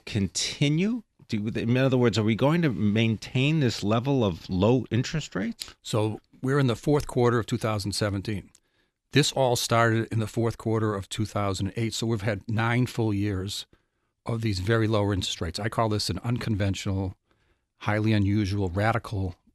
continue? Do, in other words, are we going to maintain this level of low interest rates? So we're in the fourth quarter of 2017. This all started in the fourth quarter of 2008. So we've had nine full years of these very low interest rates. I call this an unconventional, highly unusual, radical